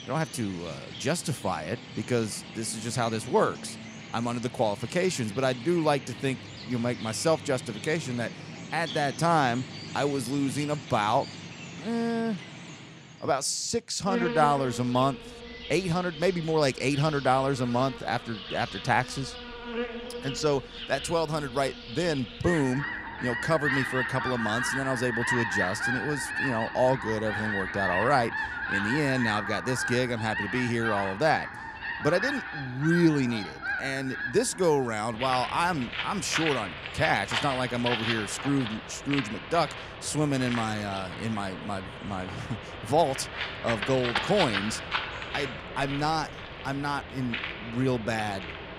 i don't have to uh, justify it because this is just how this works i'm under the qualifications but i do like to think you'll know, make myself justification that at that time i was losing about eh, about $600 a month 800 maybe more like $800 a month after after taxes and so that 1200 right then boom you know, covered me for a couple of months, and then I was able to adjust, and it was, you know, all good. Everything worked out all right in the end. Now I've got this gig. I'm happy to be here, all of that, but I didn't really need it. And this go around, while I'm I'm short on cash, it's not like I'm over here, Scrooge, Scrooge McDuck swimming in my uh, in my my my vault of gold coins. I I'm not I'm not in real bad.